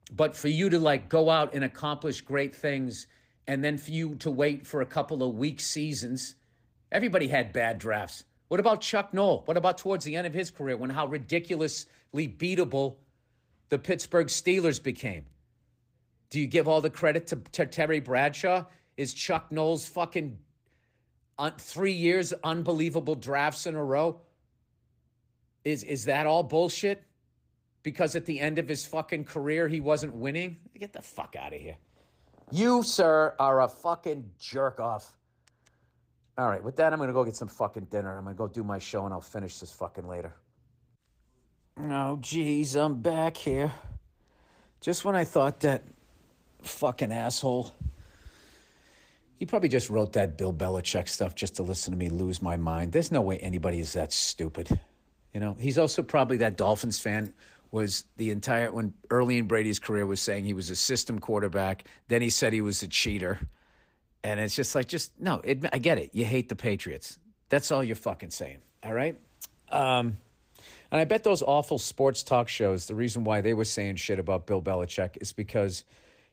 But for you to like go out and accomplish great things, and then for you to wait for a couple of weak seasons, everybody had bad drafts. What about Chuck Knoll? What about towards the end of his career when how ridiculously beatable the Pittsburgh Steelers became? Do you give all the credit to, to Terry Bradshaw? Is Chuck Knoll's fucking uh, three years unbelievable drafts in a row? Is, is that all bullshit? Because at the end of his fucking career, he wasn't winning? Get the fuck out of here. You, sir, are a fucking jerk off all right with that i'm gonna go get some fucking dinner i'm gonna go do my show and i'll finish this fucking later oh jeez i'm back here just when i thought that fucking asshole he probably just wrote that bill belichick stuff just to listen to me lose my mind there's no way anybody is that stupid you know he's also probably that dolphins fan was the entire when early in brady's career was saying he was a system quarterback then he said he was a cheater and it's just like, just no, it, I get it. You hate the Patriots. That's all you're fucking saying. All right. Um, and I bet those awful sports talk shows, the reason why they were saying shit about Bill Belichick is because,